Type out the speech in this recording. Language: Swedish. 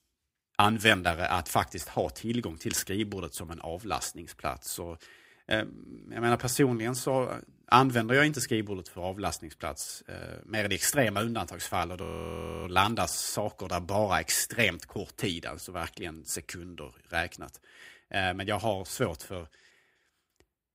användare att faktiskt ha tillgång till skrivbordet som en avlastningsplats. Så, eh, jag menar Personligen så använder jag inte skrivbordet för avlastningsplats. Eh, med än i extrema undantagsfall och då landas saker där bara extremt kort tid, alltså verkligen sekunder räknat. Eh, men jag har svårt för